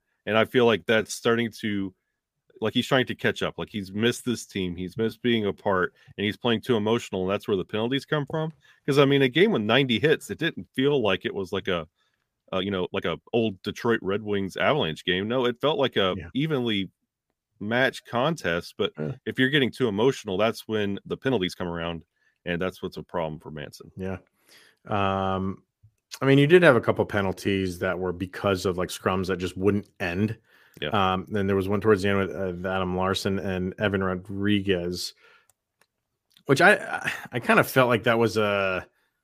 And I feel like that's starting to, like he's trying to catch up. Like he's missed this team. He's missed being a part and he's playing too emotional. And that's where the penalties come from. Because I mean, a game with 90 hits, it didn't feel like it was like a, uh, you know, like a old Detroit Red Wings avalanche game. No, it felt like a yeah. evenly matched contest. But uh. if you're getting too emotional, that's when the penalties come around. And that's what's a problem for Manson. Yeah. Um, I mean, you did have a couple of penalties that were because of like scrums that just wouldn't end. Yeah. Then um, there was one towards the end with Adam Larson and Evan Rodriguez, which I, I kind of felt like that was a,